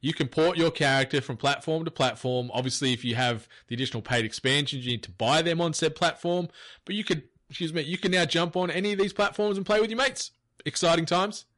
you can port your character from platform to platform obviously if you have the additional paid expansions you need to buy them on said platform but you could excuse me you can now jump on any of these platforms and play with your mates exciting times